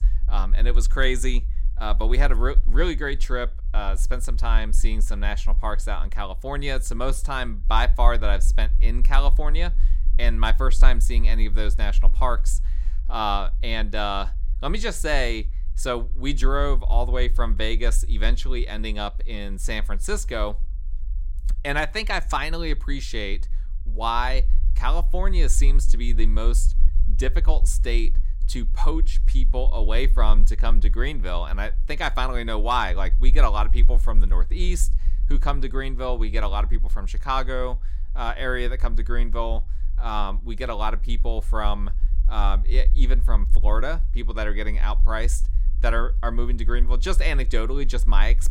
um, and it was crazy. Uh, but we had a re- really great trip, uh, spent some time seeing some national parks out in California. It's the most time by far that I've spent in California and my first time seeing any of those national parks uh, and uh, let me just say so we drove all the way from vegas eventually ending up in san francisco and i think i finally appreciate why california seems to be the most difficult state to poach people away from to come to greenville and i think i finally know why like we get a lot of people from the northeast who come to greenville we get a lot of people from chicago uh, area that come to greenville um, we get a lot of people from um, even from Florida, people that are getting outpriced that are are moving to Greenville. Just anecdotally, just my